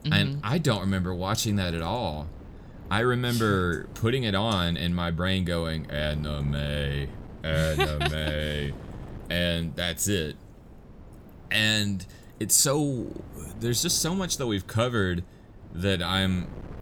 And I don't remember watching that at all. I remember putting it on in my brain going, anime, anime. and that's it. And it's so there's just so much that we've covered that I'm